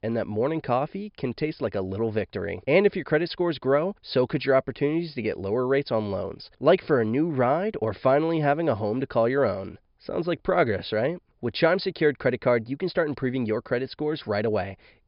and that morning coffee can taste like a little victory and if your credit scores grow so could your opportunities to get lower rates on loans like for a new ride or finally having a home to call your own sounds like progress right with chime secured credit card you can start improving your credit scores right away